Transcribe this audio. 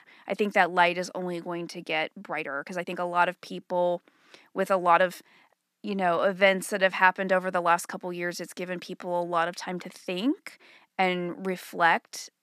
I think that light is only going to get brighter because I think a lot of people, with a lot of, you know, events that have happened over the last couple years, it's given people a lot of time to think and reflect.